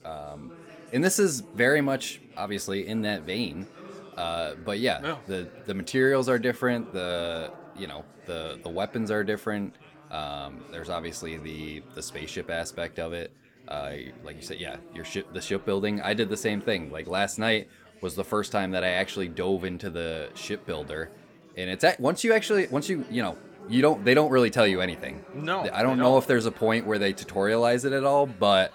Um, and this is very much obviously in that vein. Uh, but yeah, no. the the materials are different, the you know, the the weapons are different. Um, there's obviously the, the spaceship aspect of it. Uh, like you said, yeah, your ship the shipbuilding. I did the same thing. Like last night was the first time that I actually dove into the shipbuilder. And it's at, once you actually once you, you know. You don't, they don't really tell you anything. No, I don't know don't. if there's a point where they tutorialize it at all, but